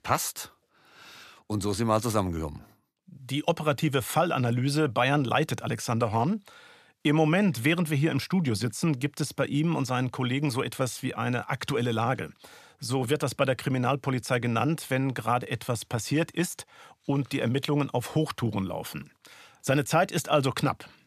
passt und so sind wir mal zusammengekommen. Die operative Fallanalyse Bayern leitet Alexander Horn. Im Moment, während wir hier im Studio sitzen, gibt es bei ihm und seinen Kollegen so etwas wie eine aktuelle Lage. So wird das bei der Kriminalpolizei genannt, wenn gerade etwas passiert ist und die Ermittlungen auf Hochtouren laufen. Seine Zeit ist also knapp.